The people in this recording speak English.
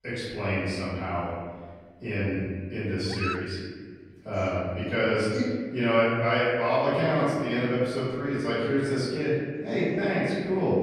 explained somehow in in this series um because you know at, by by all accounts at the end of episode three it's like here's this kid hey thanks cool